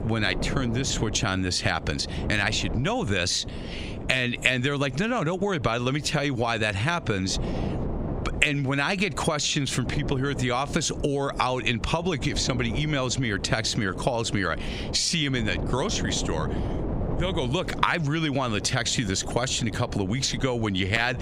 when I turn this switch on, this happens and I should know this? And and they're like, No, no, don't worry about it. Let me tell you why that happens. and when I get questions from people here at the office or out in public, if somebody emails me or texts me or calls me or I see them in that grocery store. They'll go, look, I really wanted to text you this question a couple of weeks ago when you had